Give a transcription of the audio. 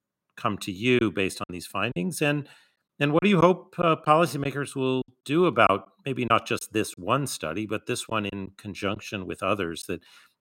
come to you based on these findings, and and what do you hope uh, policymakers will do about? maybe not just this one study but this one in conjunction with others that